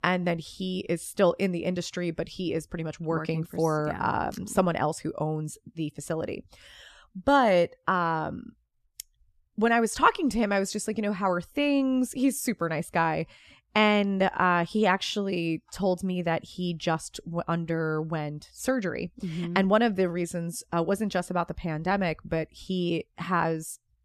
and then he is still in the industry but he is pretty much working, working for um yeah. someone else who owns the facility but um when i was talking to him i was just like you know how are things he's a super nice guy and uh, he actually told me that he just w- underwent surgery. Mm-hmm. And one of the reasons uh, wasn't just about the pandemic, but he has